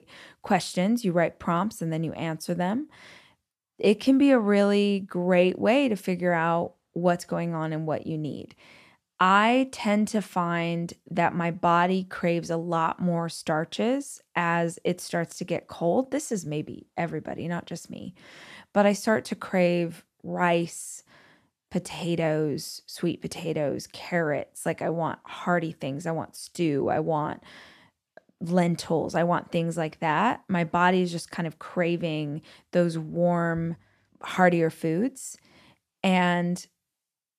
questions, you write prompts, and then you answer them. It can be a really great way to figure out what's going on and what you need. I tend to find that my body craves a lot more starches as it starts to get cold. This is maybe everybody, not just me, but I start to crave. Rice, potatoes, sweet potatoes, carrots. Like, I want hearty things. I want stew. I want lentils. I want things like that. My body is just kind of craving those warm, heartier foods. And